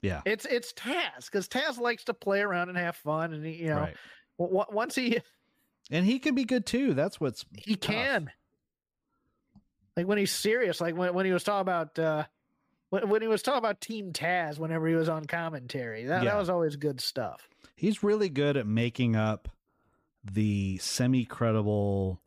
Yeah, it's it's Taz because Taz likes to play around and have fun, and he you know right. w- once he, and he can be good too. That's what's he tough. can. Like when he's serious, like when when he was talking about uh when he was talking about Team Taz whenever he was on commentary. That, yeah. that was always good stuff. He's really good at making up the semi credible uh um,